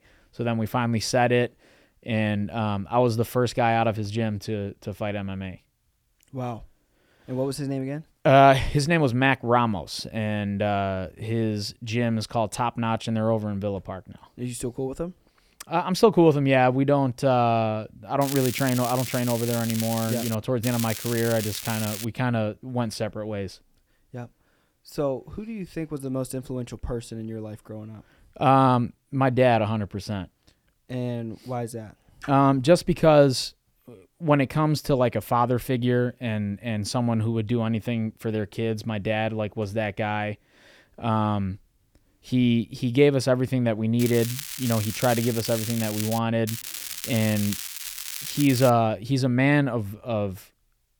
So then we finally set it, and um, I was the first guy out of his gym to to fight MMA. Wow. And what was his name again? Uh, his name was mac ramos and uh, his gym is called top notch and they're over in villa park now are you still cool with him uh, i'm still cool with him yeah we don't uh, i don't really train i don't train over there anymore yep. you know towards the end of my career i just kind of we kind of went separate ways yeah so who do you think was the most influential person in your life growing up um my dad 100% and why is that um just because when it comes to like a father figure and and someone who would do anything for their kids my dad like was that guy um he he gave us everything that we needed you know he tried to give us everything that we wanted and he's uh he's a man of of